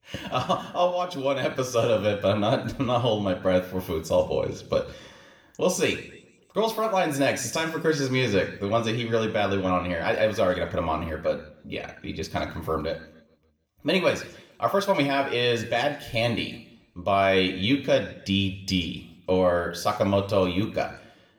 I'll watch one episode of it, but I'm not. I'm not holding my breath for food All Boys, but we'll see. The girls Frontline's next. It's time for Chris's music. The ones that he really badly went on here. I, I was already gonna put them on here, but yeah, he just kind of confirmed it. Anyways, our first one we have is "Bad Candy" by Yuka D.D. or Sakamoto Yuka,